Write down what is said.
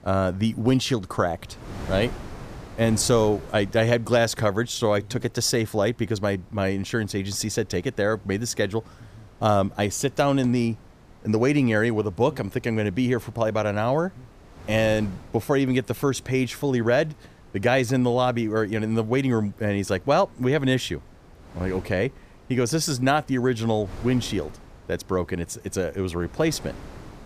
the windshield cracked, right? And so I, I had glass coverage, so I took it to Safe Light because my my insurance agency said take it there, made the schedule. Mm-hmm. Um, I sit down in the in the waiting area with a book. I'm thinking I'm gonna be here for probably about an hour. Mm-hmm. And before I even get the first page fully read, the guy's in the lobby or you know, in the waiting room, and he's like, "Well, we have an issue." I'm like, "Okay." He goes, "This is not the original windshield that's broken. It's it's a it was a replacement."